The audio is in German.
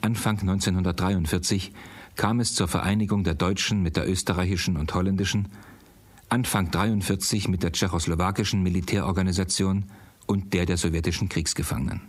Anfang 1943 kam es zur Vereinigung der Deutschen mit der österreichischen und holländischen, Anfang 1943 mit der tschechoslowakischen Militärorganisation und der der sowjetischen Kriegsgefangenen.